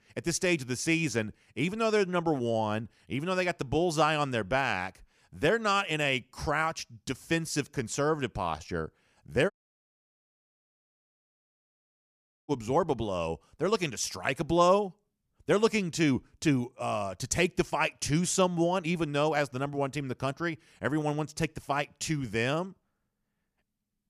at this stage of the season, even though they're number one, even though they got the bullseye on their back, they're not in a crouched defensive, conservative posture. They're absorb a blow. They're looking to strike a blow. They're looking to to uh, to take the fight to someone. Even though, as the number one team in the country, everyone wants to take the fight to them.